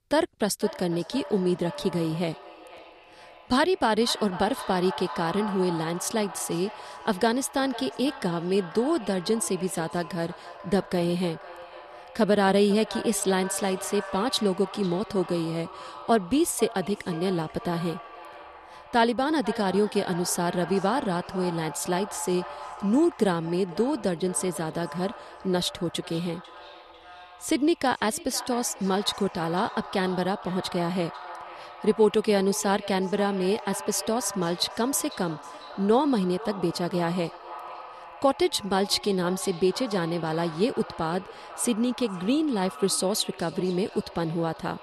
तर्क प्रस्तुत करने की उम्मीद रखी गई है भारी बारिश और बर्फबारी के कारण हुए लैंडस्लाइड से अफ़गानिस्तान के एक गांव में दो दर्जन से भी ज्यादा घर दब गए हैं खबर आ रही है कि इस लैंडस्लाइड से पांच लोगों की मौत हो गई है और 20 से अधिक अन्य लापता हैं तालिबान अधिकारियों के अनुसार रविवार रात हुए लैंडस्लाइड से नूर ग्राम में दो दर्जन से ज्यादा घर नष्ट हो चुके हैं सिडनी का एस्पेस्टॉस मल्च घोटाला अब कैनबरा पहुंच गया है रिपोर्टों के अनुसार कैनबरा में एस्पेस्टॉस मल्च कम से कम नौ महीने तक बेचा गया है कॉटेज मल्च के नाम से बेचे जाने वाला ये उत्पाद सिडनी के ग्रीन लाइफ रिसोर्स रिकवरी में उत्पन्न हुआ था